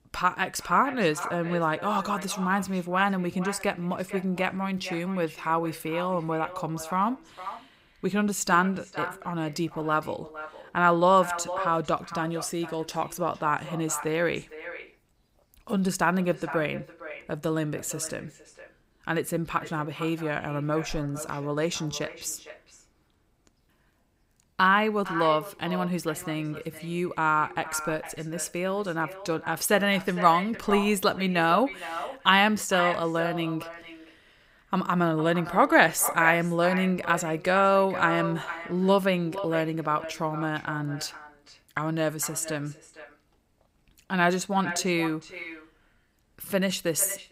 Ex-partners, and we're like, oh god, this reminds me of when. And we can just get, more, if we can get more in tune with how we feel and where that comes from, we can understand it on a deeper level. And I loved how Dr. Daniel Siegel talks about that in his theory, understanding of the brain, of the limbic system, and its impact on our behavior, our emotions, our relationships. I would love anyone who's listening. If you are experts in this field, and I've done, I've said anything wrong, please let me know. I am still a learning. I'm, I'm a learning progress. I am learning as I go. I am loving learning about trauma and our nervous system. And I just want to finish this